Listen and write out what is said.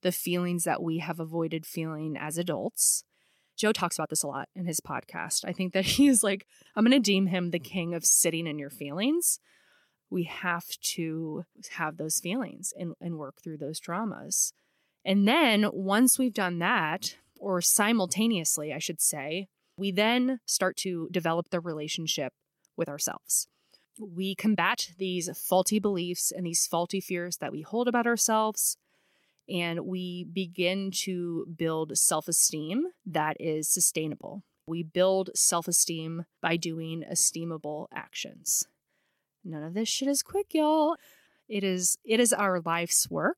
the feelings that we have avoided feeling as adults. Joe talks about this a lot in his podcast. I think that he's like, I'm going to deem him the king of sitting in your feelings. We have to have those feelings and, and work through those traumas. And then once we've done that, or simultaneously, I should say, we then start to develop the relationship with ourselves. We combat these faulty beliefs and these faulty fears that we hold about ourselves. And we begin to build self-esteem that is sustainable. We build self-esteem by doing esteemable actions. None of this shit is quick, y'all. It is it is our life's